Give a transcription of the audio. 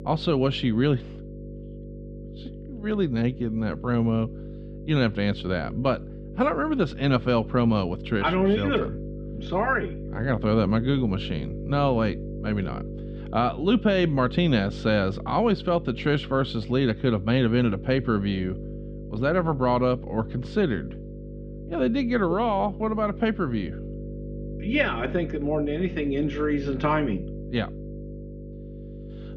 Also, was she really was she really naked in that promo? You don't have to answer that. But I don't remember this NFL promo with Trish I don't and Shelton. Either. I'm sorry. I gotta throw that in my Google machine. No, wait, maybe not. Uh Lupe Martinez says, I always felt that Trish versus Lita could have made in a pay per view. Was that ever brought up or considered? yeah they did get a raw what about a pay-per-view yeah i think that more than anything injuries and timing